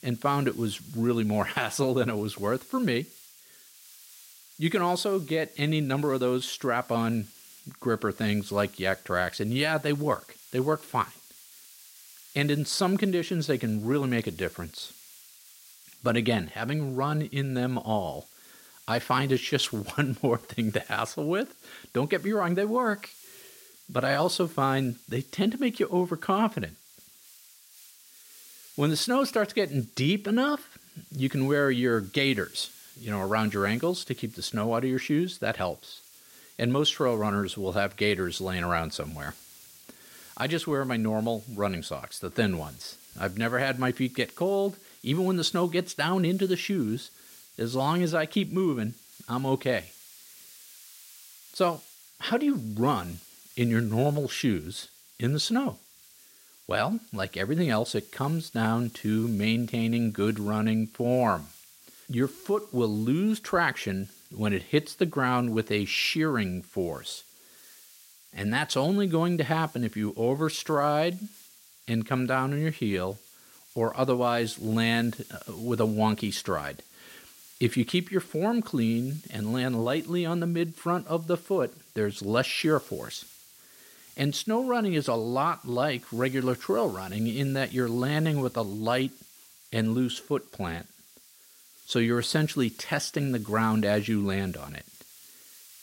and found it was really more hassle than it was worth for me. You can also get any number of those strap on gripper things like yak tracks. And yeah, they work. They work fine. And in some conditions, they can really make a difference. But again, having run in them all, I find it's just one more thing to hassle with. Don't get me wrong, they work, but I also find they tend to make you overconfident. When the snow starts getting deep enough, you can wear your gaiters, you know, around your ankles to keep the snow out of your shoes. That helps. And most trail runners will have gaiters laying around somewhere. I just wear my normal running socks, the thin ones. I've never had my feet get cold. Even when the snow gets down into the shoes, as long as I keep moving, I'm okay. So, how do you run in your normal shoes in the snow? Well, like everything else, it comes down to maintaining good running form. Your foot will lose traction when it hits the ground with a shearing force. And that's only going to happen if you overstride and come down on your heel or otherwise land with a wonky stride. If you keep your form clean and land lightly on the mid-front of the foot, there's less shear force. And snow running is a lot like regular trail running in that you're landing with a light and loose foot plant, so you're essentially testing the ground as you land on it.